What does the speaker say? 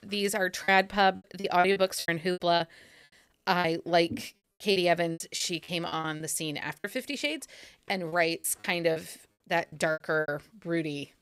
These are trad Pub. The audiobooks are in Hoopla. I like Katie Evans. She came on the scene after Fifty Shades, and writes kind of that darker, broody